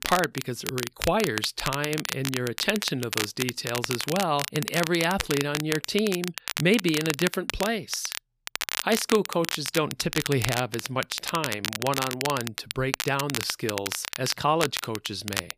part because it requires time and your attention to those details as well, and every athlete on your team may be in a different place. High school coaches don't typically have as much time one on one to break down the skills as college coaches may.